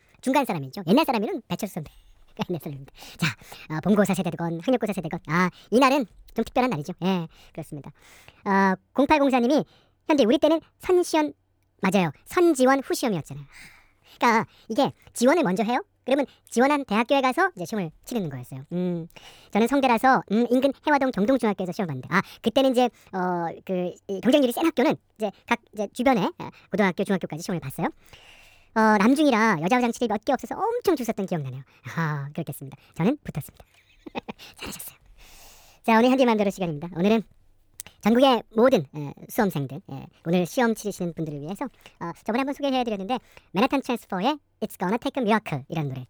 중간 사람이죠. 옛날 사람이 배철수 선배. 네, 설입니다 자, 어, 본고사 세대 든 학력고사 세대 든 아, 이날은 좀 특별한 날이죠. 예, 그렇습니다. 어, 0804님이 현대 우리 때는 선시험 맞아요. 선지원 후시험이었잖아요. 그러니까 이게 지원을 먼저 해요. 그러면 지원한 대학교에 가서 이제 시험을 치르는 거였어요. 음 저는 성대라서, 음, 인근 해화동 경동중학교에서 시험을 봤는데, 아, 그때는 이제, 어, 그, 이 경쟁률이 센 학교는, 이제, 각, 이제, 주변에, 고등학교, 중학교까지 시험을 봤어요. 어, 남중이라 여자 화장실이 몇개 없어서 엄청 줄섰던 기억나네요. 아, 그렇겠습니다. 저는 붙었습니다. 잘하셨어요. 자, 오늘 현디의 마음대로 시간입니다. 오늘은, 전국의 모든 수험생들 오늘 시험 치르시는 분들을 위해서 저번에 한번 소개해 드렸는데 맨해튼 트랜스퍼의 (it's gonna take a miracle이라는) 노래